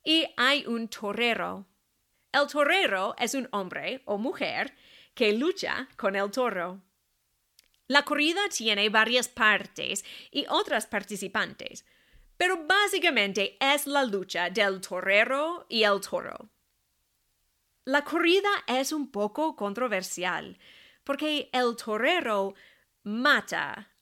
y hay un torero. El torero es un hombre o mujer... Que lucha con el toro. La corrida tiene varias partes y otras participantes, pero básicamente es la lucha del torero y el toro. La corrida es un poco controversial porque el torero mata